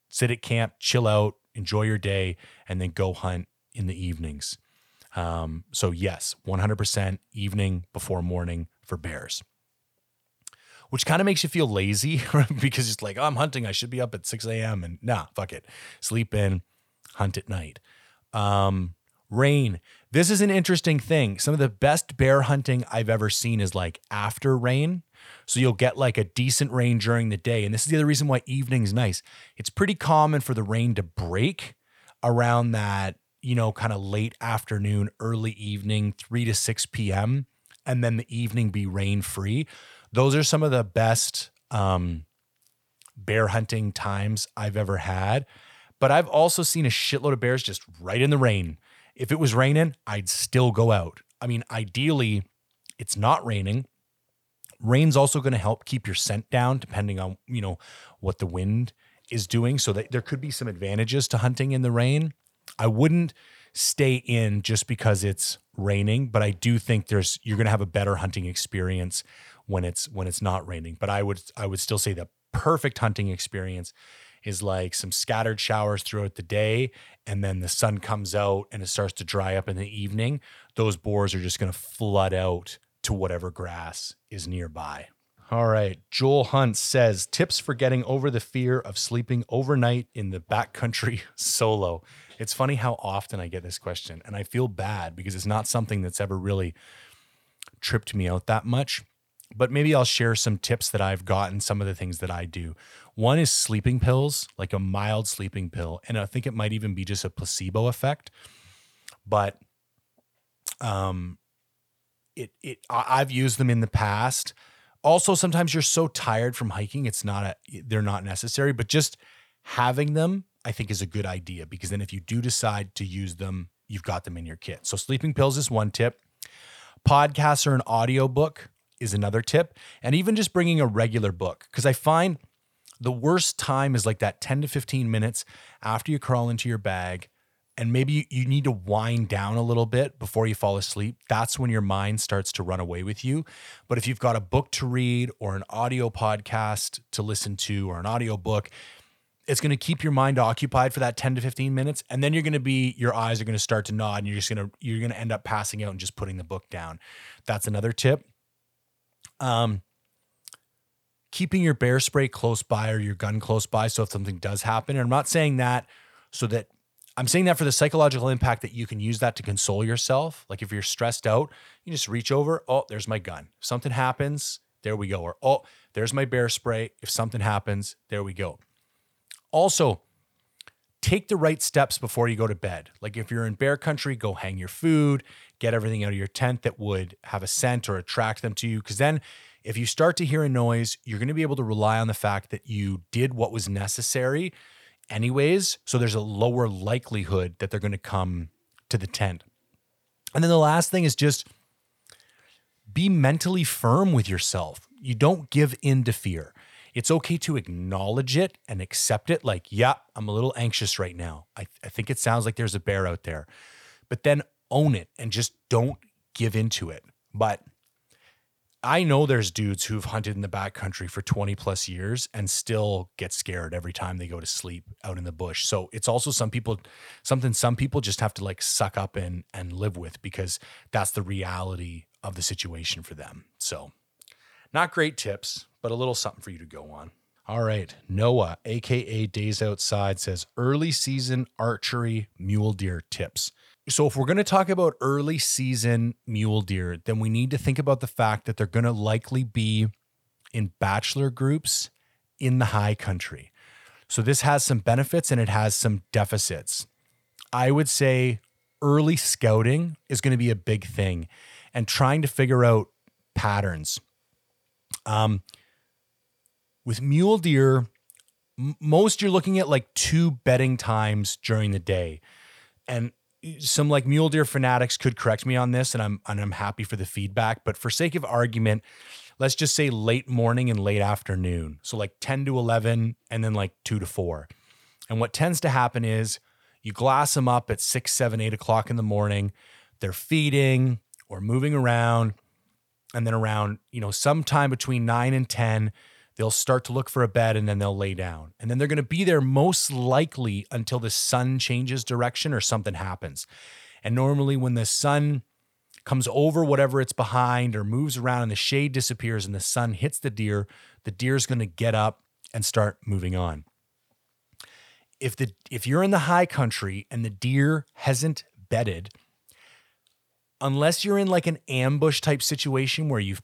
sit at camp, chill out, enjoy your day, and then go hunt in the evenings. Um, so, yes, 100% evening before morning for bears, which kind of makes you feel lazy right? because it's like, oh, I'm hunting. I should be up at 6 a.m. and nah, fuck it. Sleep in, hunt at night. Um, rain. This is an interesting thing. Some of the best bear hunting I've ever seen is like after rain. So, you'll get like a decent rain during the day. And this is the other reason why evening is nice. It's pretty common for the rain to break around that, you know, kind of late afternoon, early evening, 3 to 6 p.m., and then the evening be rain free. Those are some of the best um, bear hunting times I've ever had. But I've also seen a shitload of bears just right in the rain. If it was raining, I'd still go out. I mean, ideally, it's not raining rain's also going to help keep your scent down depending on you know what the wind is doing so that there could be some advantages to hunting in the rain. I wouldn't stay in just because it's raining, but I do think there's you're going to have a better hunting experience when it's when it's not raining, but I would I would still say the perfect hunting experience is like some scattered showers throughout the day and then the sun comes out and it starts to dry up in the evening. Those bores are just going to flood out. To whatever grass is nearby, all right. Joel Hunt says, Tips for getting over the fear of sleeping overnight in the backcountry solo. It's funny how often I get this question, and I feel bad because it's not something that's ever really tripped me out that much. But maybe I'll share some tips that I've gotten. Some of the things that I do one is sleeping pills, like a mild sleeping pill, and I think it might even be just a placebo effect, but um. It it I've used them in the past. Also, sometimes you're so tired from hiking, it's not a, they're not necessary. But just having them, I think, is a good idea because then if you do decide to use them, you've got them in your kit. So, sleeping pills is one tip. Podcasts or an audio book is another tip, and even just bringing a regular book. Because I find the worst time is like that 10 to 15 minutes after you crawl into your bag. And maybe you need to wind down a little bit before you fall asleep. That's when your mind starts to run away with you. But if you've got a book to read or an audio podcast to listen to or an audio book, it's going to keep your mind occupied for that 10 to 15 minutes. And then you're going to be, your eyes are going to start to nod and you're just going to, you're going to end up passing out and just putting the book down. That's another tip. Um, keeping your bear spray close by or your gun close by. So if something does happen, and I'm not saying that so that, I'm saying that for the psychological impact that you can use that to console yourself. Like if you're stressed out, you just reach over, oh, there's my gun. If something happens, there we go. Or oh, there's my bear spray. If something happens, there we go. Also, take the right steps before you go to bed. Like if you're in bear country, go hang your food, get everything out of your tent that would have a scent or attract them to you because then if you start to hear a noise, you're going to be able to rely on the fact that you did what was necessary. Anyways, so there's a lower likelihood that they're going to come to the tent. And then the last thing is just be mentally firm with yourself. You don't give in to fear. It's okay to acknowledge it and accept it like, yeah, I'm a little anxious right now. I, th- I think it sounds like there's a bear out there. But then own it and just don't give into it. But I know there's dudes who've hunted in the backcountry for 20 plus years and still get scared every time they go to sleep out in the bush. So it's also some people, something some people just have to like suck up in and live with because that's the reality of the situation for them. So not great tips, but a little something for you to go on. All right. Noah, aka Days Outside says early season archery mule deer tips. So if we're going to talk about early season mule deer, then we need to think about the fact that they're going to likely be in bachelor groups in the high country. So this has some benefits and it has some deficits. I would say early scouting is going to be a big thing and trying to figure out patterns. Um with mule deer, m- most you're looking at like two bedding times during the day and some like mule deer fanatics could correct me on this, and I'm and I'm happy for the feedback. But for sake of argument, let's just say late morning and late afternoon. So like ten to eleven, and then like two to four. And what tends to happen is you glass them up at six, seven, eight o'clock in the morning. They're feeding or moving around, and then around you know sometime between nine and ten they'll start to look for a bed and then they'll lay down and then they're going to be there most likely until the sun changes direction or something happens and normally when the sun comes over whatever it's behind or moves around and the shade disappears and the sun hits the deer the deer is going to get up and start moving on if the if you're in the high country and the deer hasn't bedded Unless you're in like an ambush type situation where you've